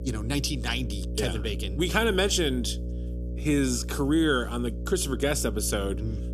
you know, 1990, Kevin yeah. Bacon. We kind of mentioned his career on the Christopher Guest episode,